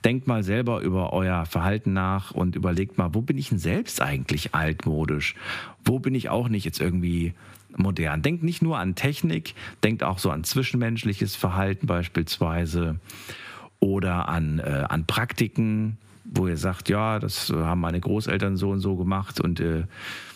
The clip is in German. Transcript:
Denkt mal selber über euer Verhalten nach und überlegt mal, wo bin ich denn selbst eigentlich altmodisch? Wo bin ich auch nicht jetzt irgendwie modern? Denkt nicht nur an Technik, denkt auch so an zwischenmenschliches Verhalten beispielsweise. Oder an, äh, an Praktiken, wo ihr sagt, ja, das haben meine Großeltern so und so gemacht und äh,